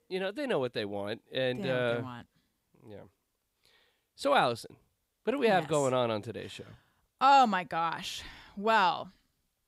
You know, they know what they want. And they uh, want. Yeah. So, Allison, what do we have going on on today's show? Oh my gosh! Well.